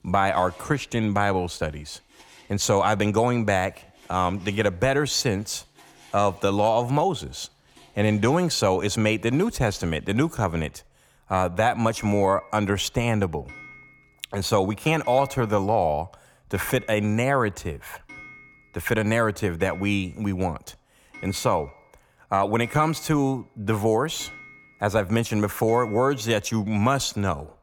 by our Christian Bible studies. And so I've been going back um, to get a better sense of the law of Moses. And in doing so, it's made the New Testament, the New Covenant, uh, that much more understandable. And so we can't alter the law to fit a narrative, to fit a narrative that we, we want. And so, uh, when it comes to divorce, as i've mentioned before, words that you must know,